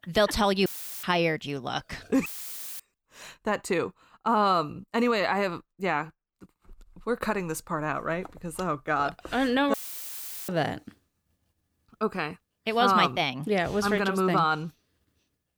they'll tell you tired you look. that too. Um Anyway, I have. Yeah, we're cutting this part out, right? Because oh god, uh, no, that we're of that. Okay. It was um, my thing. Yeah, it was. I'm Rachel's gonna move thing. on.